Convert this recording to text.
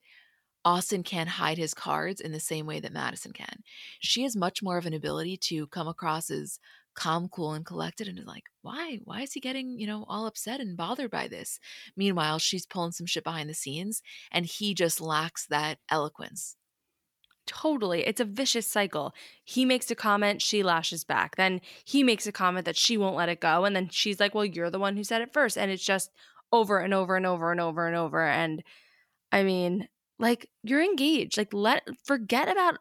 austin can't hide his cards in the same way that madison can she has much more of an ability to come across as calm cool and collected and is like why why is he getting you know all upset and bothered by this meanwhile she's pulling some shit behind the scenes and he just lacks that eloquence totally it's a vicious cycle he makes a comment she lashes back then he makes a comment that she won't let it go and then she's like well you're the one who said it first and it's just over and over and over and over and over and i mean Like you're engaged, like let forget about